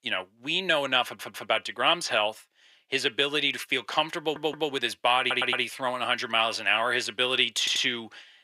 you know we know enough about deGrom's health his ability to feel comfortable with his body throwing 100 miles an hour his ability to